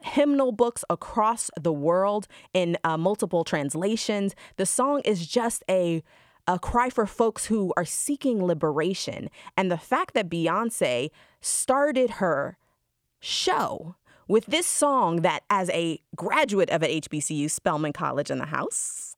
hymnal books across the world, in uh, multiple translations. The song is just a a cry for folks who are seeking liberation, and the fact that Beyoncé started her show with this song that, as a graduate of an HBCU, Spelman College, in the house,